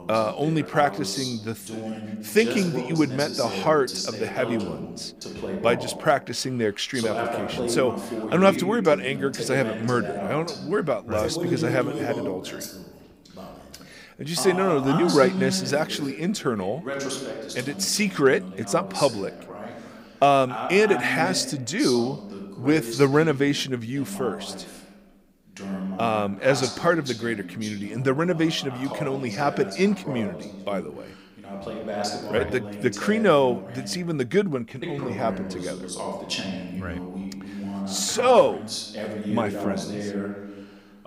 only practicing the th- thinking that you would met the heart of the heavy ones by just practicing their extreme application. So I don't have to worry about anger because I haven't murdered. I don't worry about right. lust because I haven't had adultery. And you say, no, no, the new rightness is actually internal and it's secret, it's not public. Um, and it has to do with the renovation of you first um, as a part of the greater community. And the renovation of you can only happen in community, by the way. Right. Right. the the krino that's even the good one can only happen together right so my friends